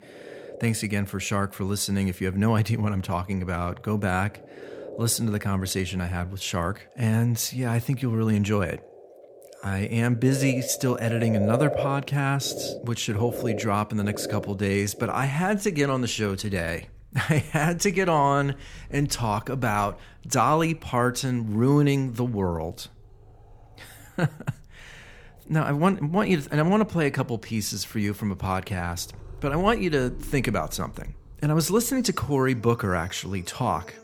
thanks again for shark for listening if you have no idea what i'm talking about go back listen to the conversation i had with shark and yeah i think you'll really enjoy it i am busy still editing another podcast which should hopefully drop in the next couple of days but i had to get on the show today I had to get on and talk about Dolly Parton ruining the world. now, I want, want you to, and I want to play a couple pieces for you from a podcast, but I want you to think about something. And I was listening to Cory Booker actually talk